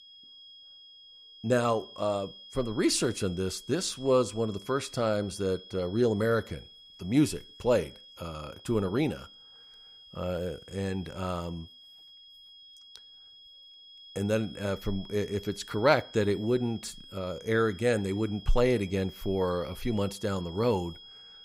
Now, uh, from the research on this, this was one of the first times that uh, Real American, the music, played uh, to an arena. Uh, and, um, and then, uh, from, if it's correct, that it wouldn't uh, air again, they wouldn't play it again for a few months down the road.